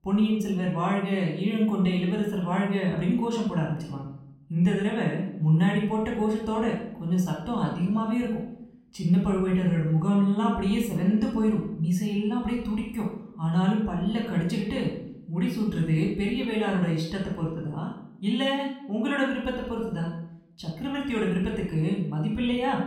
செல்வர் வாழ்க ஈழங்கொண்ட இளவரசர் வாழ்க அப்படின்னு கோஷம் போட ஆரம்பிச்சிடுவாங்க இந்த தடவை முன்னாடி போட்ட கோஷத்தோடு கொஞ்சம் சத்தம் அதிகமாகவே இருக்கும் சின்ன பழுவேட்டரோட முகம் எல்லாம் அப்படியே செவந்து போயிடும் மீசையெல்லாம் அப்படியே துடிக்கும் ஆனாலும் பல்ல கடிச்சுக்கிட்டு சூட்டுறது பெரிய வேளாரோட இஷ்டத்தை பொறுத்ததா இல்லை உங்களோட விருப்பத்தை பொறுத்ததா சக்கரவர்த்தியோட விருப்பத்துக்கு மதிப்பு இல்லையா